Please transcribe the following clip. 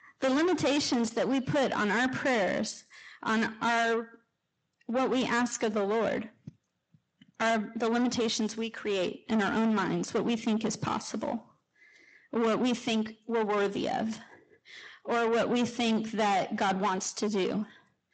the limitations that we put on our prayers on our what we ask of the lord are the limitations we create in our own minds what we think is possible what we think we're worthy of or what we think that god wants to do